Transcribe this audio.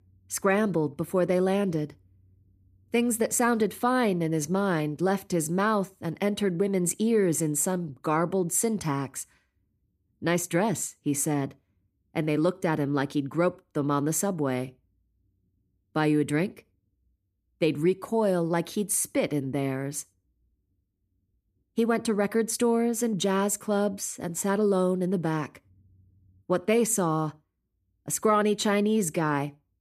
scrambled before they landed. Things that sounded fine in his mind left his mouth and entered women's ears in some garbled syntax. Nice dress, he said, and they looked at him like he'd groped them on the subway. Buy you a drink? They'd recoil like he'd spit in theirs. He went to record stores and jazz clubs and sat alone in the back. What they saw a scrawny Chinese guy,